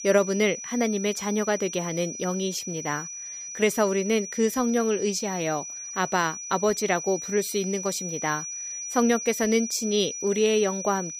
여러분을 하나님의 자녀가 되게 하는 영이십니다. 그래서 우리는 그 성령을 의지하여 아바, 아버지라고 부를 수 있는 것입니다. 성령께서는 친히 우리의 영과